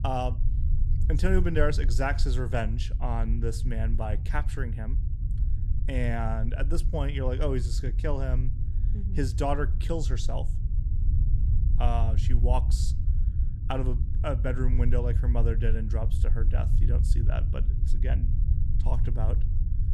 uh, Antonio Banderas exacts his revenge on this man by capturing him. And at this point, you're like, Oh, he's just gonna kill him. Mm-hmm. His daughter kills herself. Uh, she walks. Out of a, a bedroom window, like her mother did, and drops to her death. You don't see that, but it's again talked about.